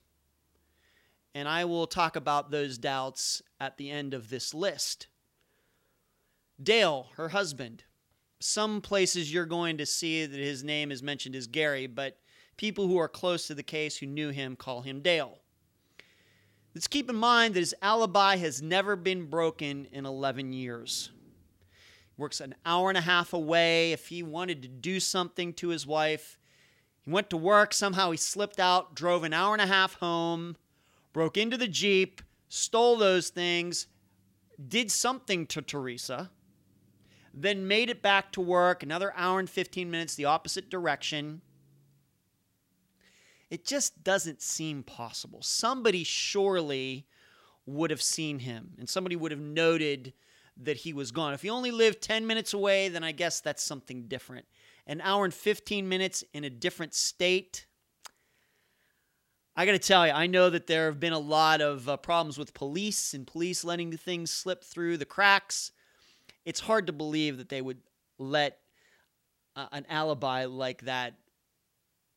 And I will talk about those doubts at the end of this list. Dale, her husband. Some places you're going to see that his name is mentioned as Gary, but people who are close to the case who knew him call him Dale. Let's keep in mind that his alibi has never been broken in 11 years. Works an hour and a half away if he wanted to do something to his wife. He went to work, somehow he slipped out, drove an hour and a half home, broke into the Jeep, stole those things, did something to Teresa, then made it back to work another hour and 15 minutes the opposite direction. It just doesn't seem possible. Somebody surely would have seen him and somebody would have noted. That he was gone. If he only lived 10 minutes away, then I guess that's something different. An hour and 15 minutes in a different state. I gotta tell you, I know that there have been a lot of uh, problems with police and police letting the things slip through the cracks. It's hard to believe that they would let uh, an alibi like that